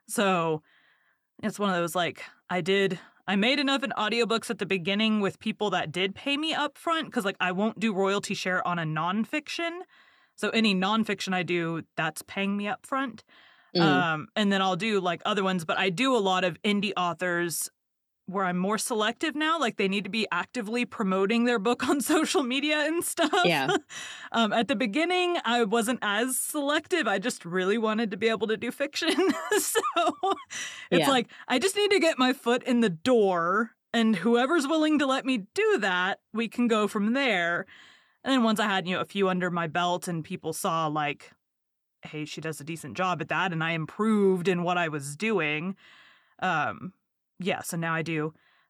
so it's one of those like i did i made enough in audiobooks at the beginning with people that did pay me up front because like i won't do royalty share on a nonfiction so any nonfiction I do, that's paying me up front, mm. um, and then I'll do like other ones. But I do a lot of indie authors, where I'm more selective now. Like they need to be actively promoting their book on social media and stuff. Yeah. um, at the beginning, I wasn't as selective. I just really wanted to be able to do fiction, so it's yeah. like I just need to get my foot in the door, and whoever's willing to let me do that, we can go from there. And then once I had you know, a few under my belt and people saw like, hey, she does a decent job at that, and I improved in what I was doing, um, yeah. So now I do.